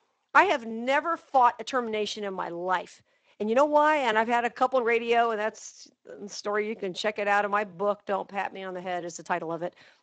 I have never fought a termination in my life. And you know why? And I've had a couple on radio, and that's the story. You can check it out in my book. Don't Pat Me on the Head is the title of it.